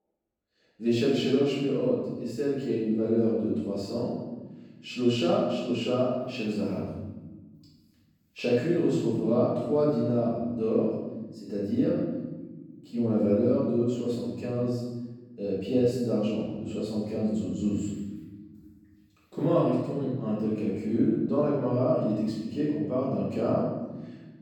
vechel sheloshmeot et celle qui a une valeur de 300, shlosha shlosha shel Chacune recevra 3 dinars d'or, c'est-à-dire qui ont la valeur de 75 euh, pièces d'argent, de 75 zouz. Comment arrive-t-on à un tel calcul Dans la l'Agmara, il est expliqué qu'on parle d'un cas